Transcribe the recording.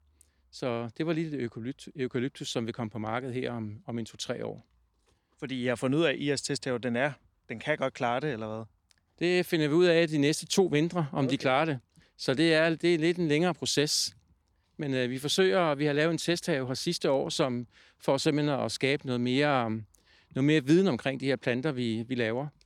Så det var lige det eukalyptus, som vi kom på markedet her om, om en to-tre år. Fordi jeg har fundet ud af, at is testhave, den er, den kan godt klare det, eller hvad? Det finder vi ud af de næste to vintre, om okay. de klarer det. Så det er, det er lidt en længere proces. Men øh, vi forsøger, vi har lavet en testhave her sidste år, som får simpelthen at skabe noget mere, noget mere viden omkring de her planter, vi, vi laver.